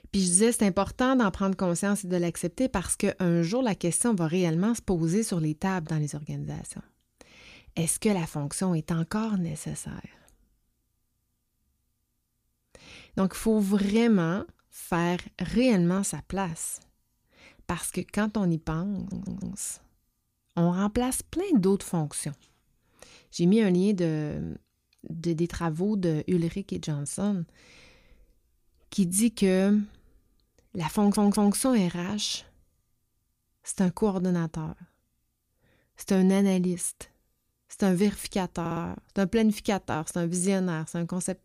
Puis je disais, c'est important d'en prendre conscience et de l'accepter parce qu'un jour, la question va réellement se poser sur les tables dans les organisations. Est-ce que la fonction est encore nécessaire? Donc, il faut vraiment faire réellement sa place parce que quand on y pense, on remplace plein d'autres fonctions. J'ai mis un lien de, de, des travaux de Ulrich et Johnson qui dit que... La fonction RH, c'est un coordonnateur, c'est un analyste, c'est un vérificateur, c'est un planificateur, c'est un visionnaire, c'est un